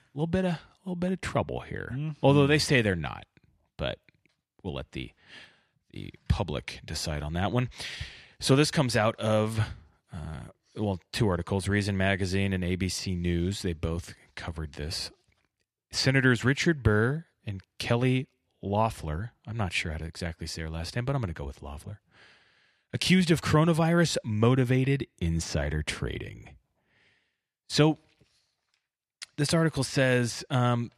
little bit of a little bit of trouble here mm-hmm. although they say they're not but we'll let the the public decide on that one so this comes out of uh, well two articles reason magazine and abc news they both covered this senators richard burr and kelly loeffler i'm not sure how to exactly say her last name but i'm going to go with loeffler accused of coronavirus motivated insider trading So, this article says um,